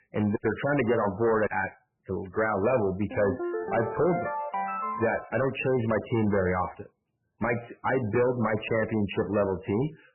and they're trying to get on board at the ground level, because I've told them that I don't change my team very often. My, t- I build my championship level team